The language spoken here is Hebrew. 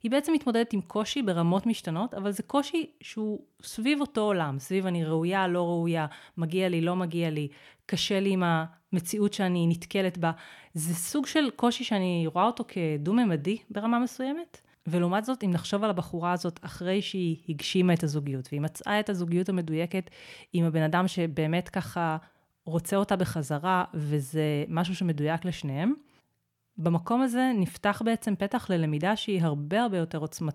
היא בעצם מתמודדת עם קושי ברמות משתנות, אבל זה קושי שהוא סביב אותו עולם, סביב אני ראויה, לא ראויה, מגיע לי, לא מגיע לי, קשה לי עם המציאות שאני נתקלת בה, זה סוג של קושי שאני רואה אותו כדו-ממדי ברמה מסוימת. ולעומת זאת, אם נחשוב על הבחורה הזאת אחרי שהיא הגשימה את הזוגיות, והיא מצאה את הזוגיות המדויקת עם הבן אדם שבאמת ככה... רוצה אותה בחזרה, וזה משהו שמדויק לשניהם. במקום הזה נפתח בעצם פתח ללמידה שהיא הרבה הרבה יותר